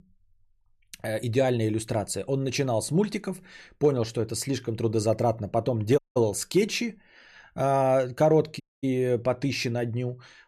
идеальная иллюстрация. Он начинал с мультиков, понял, что это слишком трудозатратно, потом делал скетчи короткие по тысяче на дню.